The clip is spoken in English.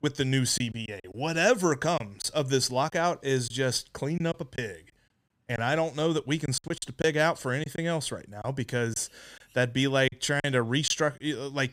with the new CBA, whatever comes of this lockout, is just cleaning up a pig. And I don't know that we can switch the pig out for anything else right now because that'd be like trying to restructure